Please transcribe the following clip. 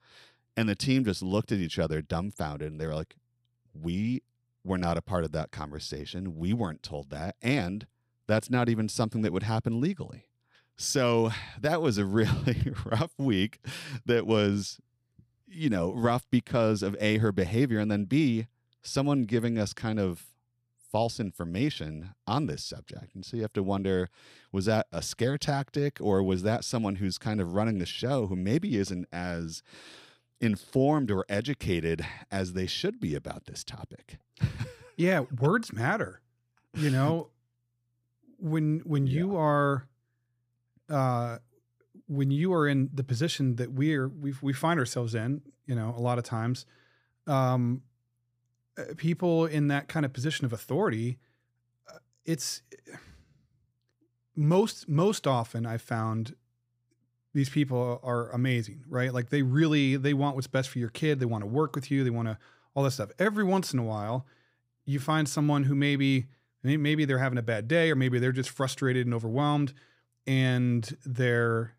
And the team just looked at each other dumbfounded, and they were like, We were not a part of that conversation. We weren't told that. And that's not even something that would happen legally. So that was a really rough week that was, you know, rough because of A, her behavior, and then B, someone giving us kind of false information on this subject. And so you have to wonder was that a scare tactic or was that someone who's kind of running the show who maybe isn't as informed or educated as they should be about this topic? Yeah, words matter, you know. When when you yeah. are, uh, when you are in the position that we are, we've, we find ourselves in, you know, a lot of times, um, uh, people in that kind of position of authority, uh, it's most most often I have found these people are amazing, right? Like they really they want what's best for your kid, they want to work with you, they want to all that stuff. Every once in a while, you find someone who maybe maybe they're having a bad day or maybe they're just frustrated and overwhelmed and they're